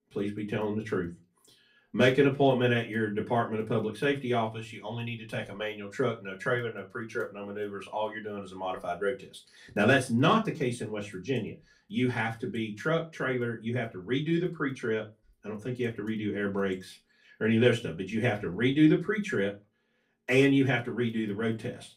please be telling the truth. Make an appointment at your Department of Public Safety office. You only need to take a manual truck, no trailer, no pre trip, no maneuvers. All you're doing is a modified road test. Now, that's not the case in West Virginia. You have to be truck, trailer, you have to redo the pre trip. I don't think you have to redo air brakes or any of their stuff, but you have to redo the pre trip and you have to redo the road test